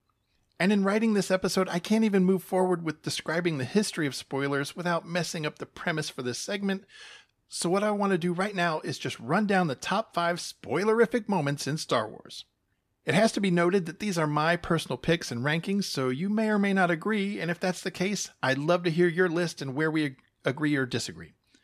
And in writing this episode, I can't even move forward with describing the history of spoilers without messing up the premise for this segment. So, what I want to do right now is just run down the top five spoilerific moments in Star Wars. It has to be noted that these are my personal picks and rankings, so you may or may not agree, and if that's the case, I'd love to hear your list and where we ag- agree or disagree.